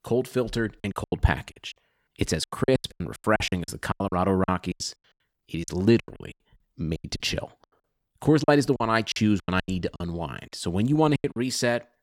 cold filtered, and cold packaged. It's as crisp and refreshing as the Colorado Rockies. It is literally made to chill. Coors Light is the one I choose when I need to unwind. So when you want to hit reset,